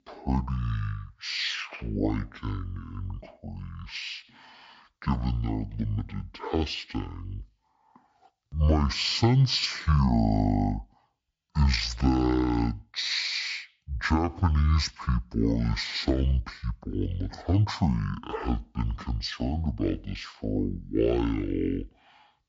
pretty striking increase given their limited testing. My sense here is that Japanese people, or at least some people in the country, have been concerned about this for a while.